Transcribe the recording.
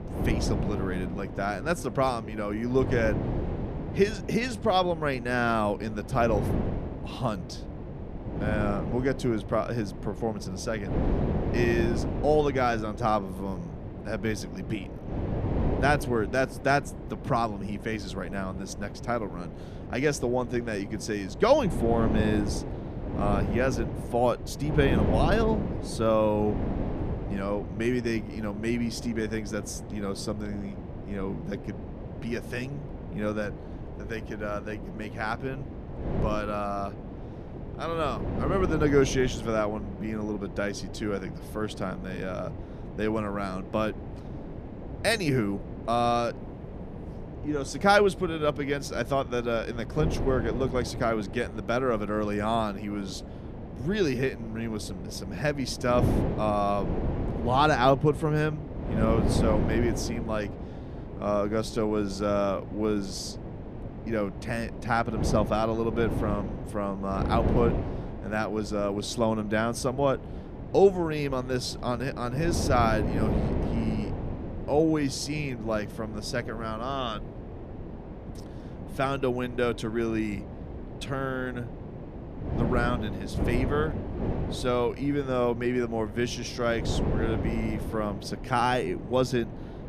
face obliterated like that and that's the problem you know you look at his his problem right now in the title hunt, uh, and we'll get to his pro- his performance in a second. Is all the guys on top of him have basically beaten him. That's where that's that's the problem he faces right now in this next title run. I guess the one thing that you could say is going for him is uh, he hasn't fought Stepe in a while. So you know maybe they you know maybe Stipe thinks that's you know something you know that could be a thing you know that. They could uh, they could make happen, but uh, I don't know. I remember the negotiations for that one being a little bit dicey too. I think the first time they uh, they went around, but anywho, uh, you know Sakai was putting it up against. I thought that uh, in the clinch work, it looked like Sakai was getting the better of it early on. He was really hitting me with some some heavy stuff. A lot of output from him, you know. So maybe it seemed like uh, Augusto was uh, was You know, tapping himself out a little bit from from uh, output, and that was uh, was slowing him down somewhat. Overeem on this on on his side, you know, he he always seemed like from the second round on found a window to really turn the round in his favor. So even though maybe the more vicious strikes were going to be from Sakai, it wasn't